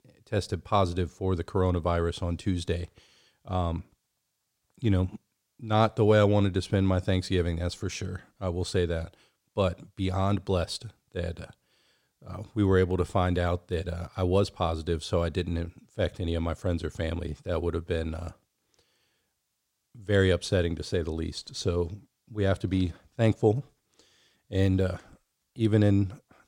tested positive for the coronavirus on Tuesday. Um, you know, not the way I wanted to spend my Thanksgiving, that's for sure. I will say that. But beyond blessed that uh, uh, we were able to find out that uh, I was positive, so I didn't infect any of my friends or family. That would have been uh, very upsetting, to say the least. So we have to be thankful. And uh, even in